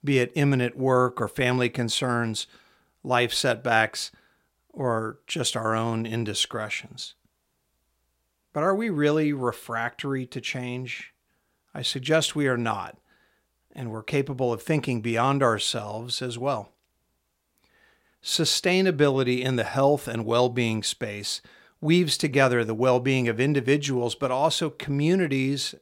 be it imminent work or family concerns. Life setbacks, or just our own indiscretions. But are we really refractory to change? I suggest we are not, and we're capable of thinking beyond ourselves as well. Sustainability in the health and well being space weaves together the well being of individuals, but also communities